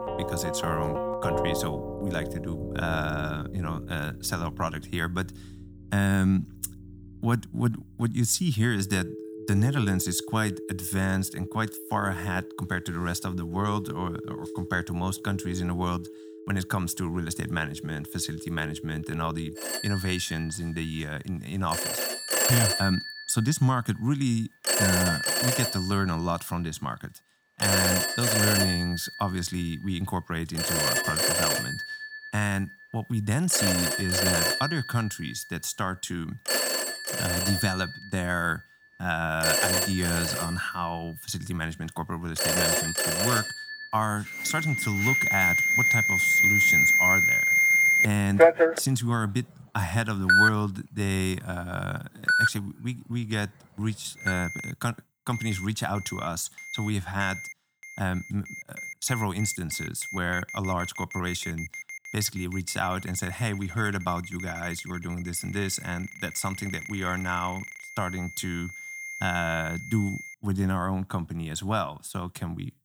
because it's our own. Country, so we like to do, uh, you know, uh, sell our product here. But um, what what what you see here is that the Netherlands is quite advanced and quite far ahead compared to the rest of the world, or or compared to most countries in the world when it comes to real estate management, facility management, and all the innovations in the uh, in, in offices. Yeah. Um, so this market really, uh, we get to learn a lot from this market and those learnings obviously we incorporate into our product development and what we then see is that other countries that start to uh, develop their uh, ideas on how facility management corporate real estate management should work are starting to look at what type of solutions are there and since we are a bit ahead of the world they uh, actually we, we get rich uh, con- Companies reach out to us, so we've had um, several instances where a large corporation basically reached out and said, "Hey, we heard about you guys. You are doing this and this, and that's something that we are now starting to uh, do within our own company as well. So, can we